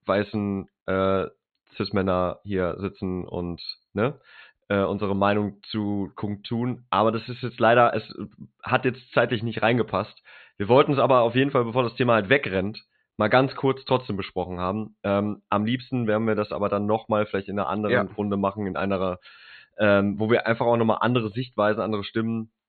weißen äh, Cis-Männer hier sitzen und ne, äh, unsere Meinung zu Kunk tun. Aber das ist jetzt leider, es hat jetzt zeitlich nicht reingepasst. Wir wollten es aber auf jeden Fall, bevor das Thema halt wegrennt, mal ganz kurz trotzdem besprochen haben. Ähm, am liebsten werden wir das aber dann nochmal vielleicht in einer anderen ja. Runde machen, in einer, ähm, wo wir einfach auch nochmal andere Sichtweisen, andere Stimmen